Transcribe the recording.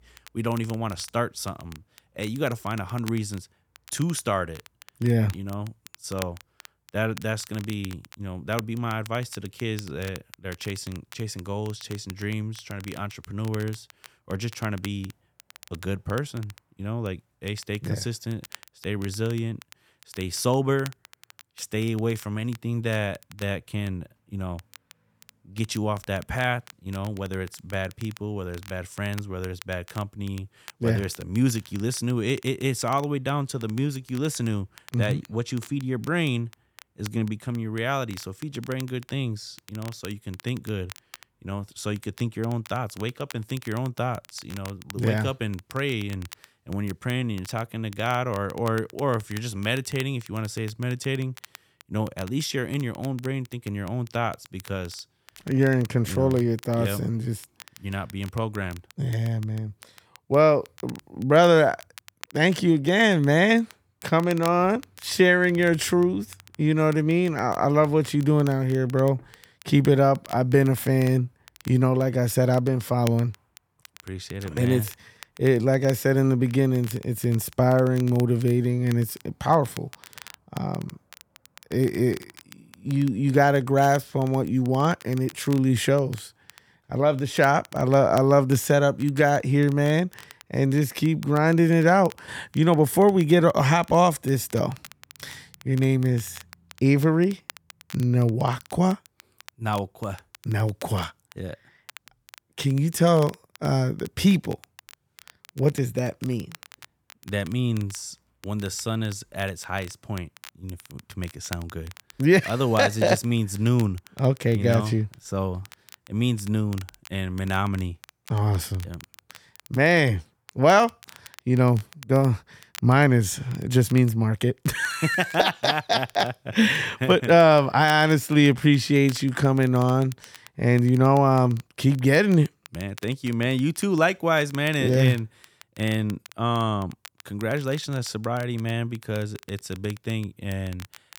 we don't even want to start something. And hey, you got to find a hundred reasons to start it. Yeah, you know. So that that's gonna be you know that would be my advice to the kids that they're chasing chasing goals, chasing dreams, trying to be entrepreneurs, or just trying to be a good person. You know, like hey, stay consistent, yeah. stay resilient, stay sober. Stay away from anything that that can you know get you off that path. You know whether it's bad people, whether it's bad friends, whether it's bad company, whether yeah. it's the music you listen to. It, it it's all the way down to the music you listen to. That mm-hmm. what you feed your brain is going to become your reality. So feed your brain good things. You know so you can think good. You know so you could think your own thoughts. Wake up and think your own thoughts. You know wake yeah. up and pray and. And when you're praying and you're talking to God, or or or if you're just meditating, if you want to say it's meditating, you know, at least you're in your own brain thinking your own thoughts because you're in control you know, of your thoughts yep. and just you're not being programmed. Yeah, man. Well, brother, thank you again, man. Coming on, sharing your truth. You know what I mean. I, I love what you're doing out here, bro. Keep it up. I've been a fan. You know, like I said, I've been following. Appreciate it, and man. It's, it, like I said in the beginning, it's, it's inspiring, motivating, and it's powerful. Um, it, it, you you got to grasp on what you want, and it truly shows. I love the shop. I love I love the setup you got here, man. And just keep grinding it out. You know, before we get a, a hop off this though, your name is Avery Nawakwa. Nawakwa. Nawakwa. Yeah. Can you tell uh, the people? What does that mean? That means when the sun is at its highest point to make it sound good. Yeah. Otherwise, it just means noon. Okay, you got know? you. So it means noon and Menominee. Awesome. Yeah. Man, well, you know, the, mine is, it just means market. but um, I honestly appreciate you coming on and, you know, um, keep getting it. Man, thank you, man. You too, likewise, man. And yeah. and, and um, congratulations on the sobriety, man, because it's a big thing, and